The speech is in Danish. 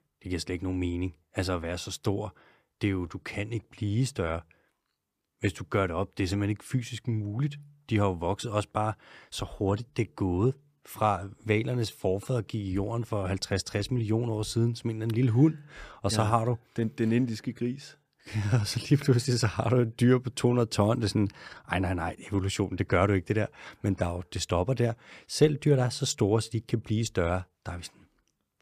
Det giver slet ikke nogen mening. Altså at være så stor, det er jo, du kan ikke blive større, hvis du gør det op. Det er simpelthen ikke fysisk muligt. De har jo vokset også bare så hurtigt det er gået fra valernes forfædre gik i jorden for 50-60 millioner år siden, som en eller anden lille hund, og ja, så har du... Den, den indiske gris. og så lige pludselig så har du et dyr på 200 ton, det er sådan, Ej, nej nej nej, evolutionen, det gør du ikke det der, men der er jo, det stopper der. Selv dyr, der er så store, så de ikke kan blive større, der er sådan,